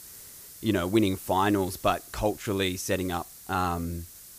you know, winning finals, but culturally setting up um,